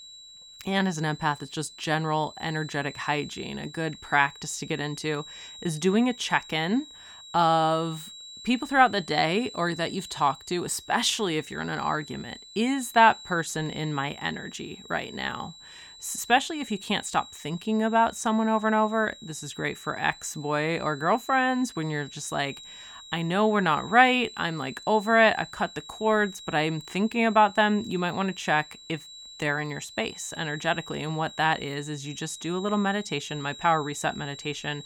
And as an empath, it's just general energetic hygiene. A good practice to get into is doing a check in of people throughout the day or that you've talked to, especially if you're in an argument. Is that person in my energy right now? Especially if you can't stop thinking about someone over and over. This is great for ex boy or girlfriends when you're just like, I know we're not right. I'm like over it. I cut the cords, but I'm thinking about them. You might want to check if. There in your space energetically. And what that is, is you just do a little meditation. My power reset meditation